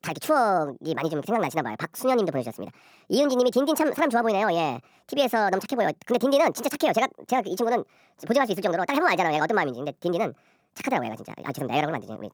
이렇게 추억이 많이 좀 생각 나 시나봐요. 박수현님도 보내주셨습니다. 이은지님이 딘딘 참 사람 좋아 보이네요. 예, 티비에서 너무 착해 보여. 근데 딘딘은 진짜 착해요. 제가 제가 이 친구는 보증할 수 있을 정도로 딱 해보면 알잖아요, 얘가 어떤 마음인지. 근데 딘디는 착하더라고, 얘가 진짜. 아 죄송합니다, 애가라고 하면 안 되지. 우리